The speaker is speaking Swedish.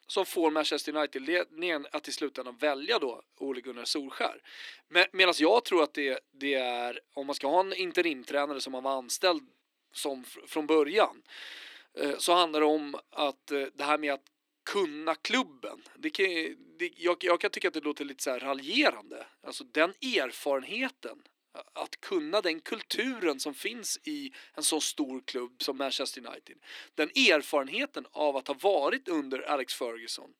som får Manchester United, att i slutändan välja då Ole Gunnar Solskär. Med, Medan jag tror att det, det är, om man ska ha en interimtränare som man var anställd som från början, så handlar det om att det här med att kunna klubben. Det kan, det, jag, jag kan tycka att det låter lite såhär raljerande. Alltså den erfarenheten, att kunna den kulturen som finns i en så stor klubb som Manchester United. Den erfarenheten av att ha varit under Alex Ferguson